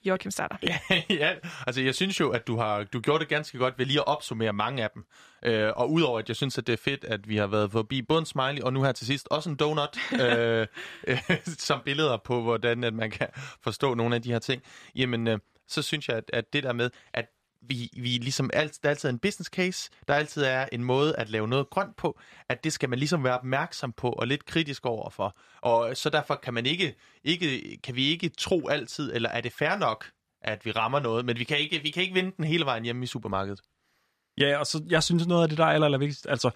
Jørgen starter. Ja, ja, altså jeg synes jo, at du har du gjort det ganske godt ved lige at opsummere mange af dem. Og udover, at jeg synes, at det er fedt, at vi har været forbi både en smiley og nu her til sidst også en donut, øh, som billeder på, hvordan at man kan forstå nogle af de her ting. Jamen, så synes jeg, at det der med, at vi, vi ligesom alt, der altid er altid en business case, der altid er en måde at lave noget grønt på, at det skal man ligesom være opmærksom på og lidt kritisk overfor. Og så derfor kan, man ikke, ikke, kan vi ikke tro altid, eller er det fair nok, at vi rammer noget, men vi kan ikke, vi kan ikke vinde den hele vejen hjemme i supermarkedet. Ja, og så, jeg synes noget af det, der er aller, aller, aller altså